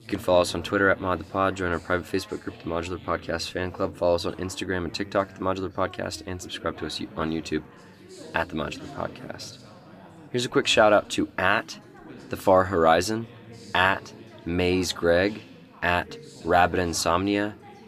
You can follow us on Twitter at Mod the Pod. Join our private Facebook group, at The Modular Podcast Fan Club. Follow us on Instagram and TikTok at The Modular Podcast, and subscribe to us on YouTube at The Modular Podcast. Here's a quick shout out to at the Far Horizon, at Maze Greg, at Rabbit Insomnia,